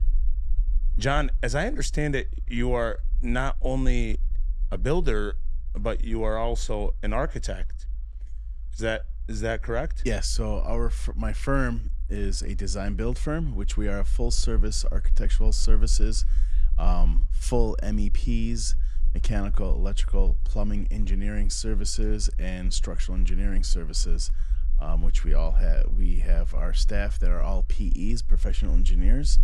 John, as I understand it, you are not only a builder, but you are also an architect. Is that is that correct? Yes. Yeah, so our my firm is a design build firm which we are a full service architectural services, um, full MEPs, mechanical, electrical, plumbing engineering services and structural engineering services, um, which we all have we have our staff that are all PEs, professional engineers.